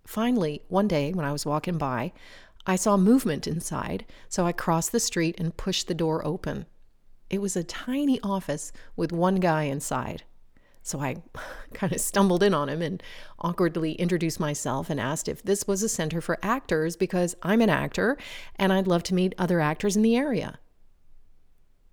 Finally, one day, when I was walking by, I saw movement inside, so I crossed the street and pushed the door open. It was a tiny office with one guy inside. So I kind of stumbled in on him and awkwardly introduced myself and asked if this was a center for actors because I'm an actor and I'd love to meet other actors in the area.